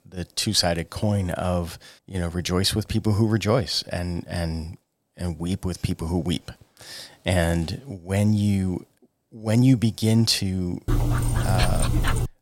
the two sided coin of you know rejoice with people who rejoice and and and weep with people who weep, and when you when you begin to uh,